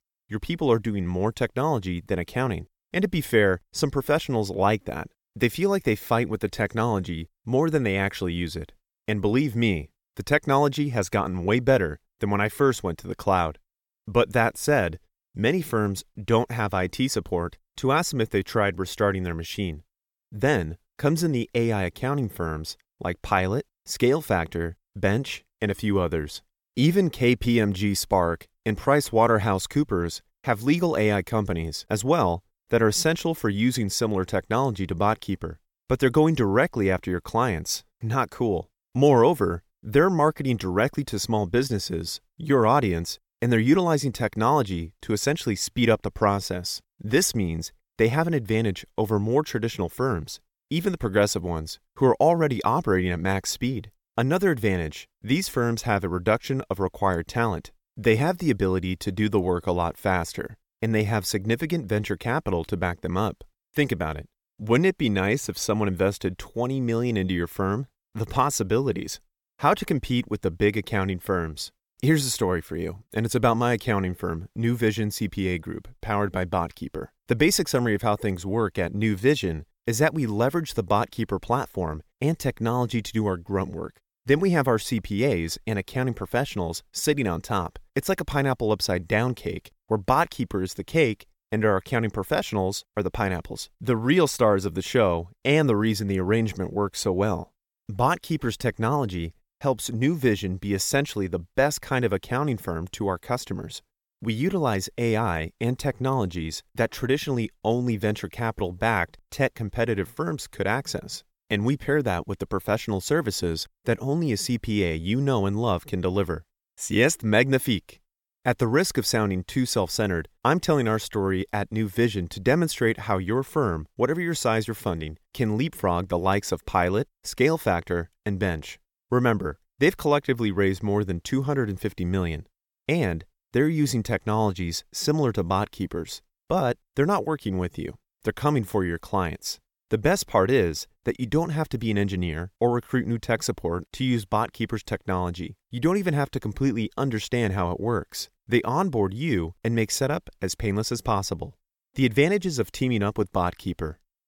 Your people are doing more technology than accounting. And to be fair, some professionals like that. They feel like they fight with the technology more than they actually use it. And believe me, the technology has gotten way better than when I first went to the cloud. But that said, many firms don't have IT support to ask them if they tried restarting their machine. Then comes in the AI accounting firms like Pilot, Scale Factor, Bench. And a few others. Even KPMG Spark and PricewaterhouseCoopers have legal AI companies as well that are essential for using similar technology to BotKeeper, but they're going directly after your clients. Not cool. Moreover, they're marketing directly to small businesses, your audience, and they're utilizing technology to essentially speed up the process. This means they have an advantage over more traditional firms, even the progressive ones, who are already operating at max speed. Another advantage, these firms have a reduction of required talent. They have the ability to do the work a lot faster, and they have significant venture capital to back them up. Think about it. Wouldn't it be nice if someone invested 20 million into your firm? The possibilities. How to compete with the big accounting firms? Here's a story for you, and it's about my accounting firm, New Vision CPA Group, powered by Botkeeper. The basic summary of how things work at New Vision is that we leverage the Botkeeper platform and technology to do our grunt work. Then we have our CPAs and accounting professionals sitting on top. It's like a pineapple upside down cake, where BotKeeper is the cake and our accounting professionals are the pineapples, the real stars of the show and the reason the arrangement works so well. BotKeeper's technology helps New Vision be essentially the best kind of accounting firm to our customers. We utilize AI and technologies that traditionally only venture capital backed, tech competitive firms could access. And we pair that with the professional services that only a CPA you know and love can deliver. Siest magnifique! At the risk of sounding too self-centered, I'm telling our story at New Vision to demonstrate how your firm, whatever your size you funding, can leapfrog the likes of Pilot, Scale Factor, and Bench. Remember, they've collectively raised more than 250 million. And they're using technologies similar to Botkeepers, but they're not working with you. They're coming for your clients. The best part is that you don't have to be an engineer or recruit new tech support to use BotKeeper's technology. You don't even have to completely understand how it works. They onboard you and make setup as painless as possible. The advantages of teaming up with BotKeeper